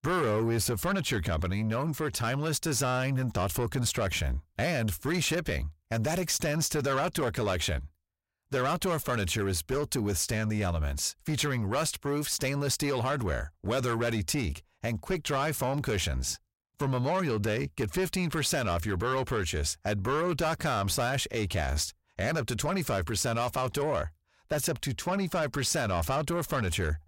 Burrow is a furniture company known for timeless design and thoughtful construction and free shipping, and that extends to their outdoor collection. Their outdoor furniture is built to withstand the elements, featuring rust-proof stainless steel hardware, weather-ready teak, and quick-dry foam cushions. For Memorial Day, get 15% off your burrow purchase at burrow.com/acast and up to 25% off outdoor. That's up to 25% off outdoor furniture